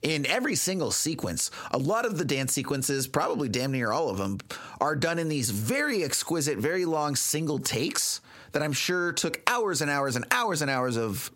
in every single sequence. A lot of the dance sequences, probably damn near all of them, are done in these very exquisite, very long single takes that I'm sure took hours and hours and hours and hours of